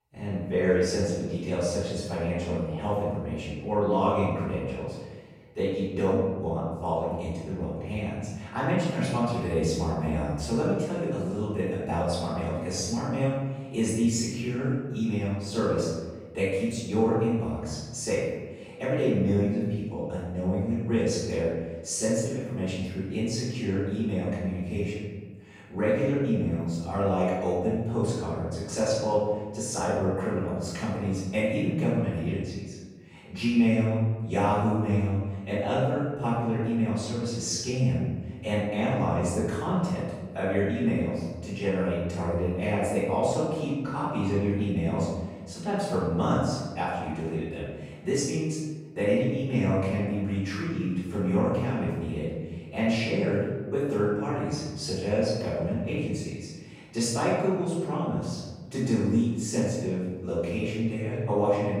and very sensitive details such as financial and health information or login credentials. That you don't want falling into the wrong hands. I mentioned our sponsor today, Smartmail, so let me tell you a little bit about Smartmail because Smartmail is the secure email service that keeps your inbox safe. Every day, millions of people unknowingly risk their sensitive information through insecure email communication. Regular emails are like open postcards accessible to cyber criminals, companies, and even government agencies. Gmail, Yahoo Mail, and other popular email services scan and analyze the content of your emails to generate targeted ads. They also keep copies of your emails, sometimes for months after you deleted them. This means that any email can be retrieved from your account if needed and shared with third parties, such as government agencies. Despite Google's promise, to delete sensitive location data, a Washington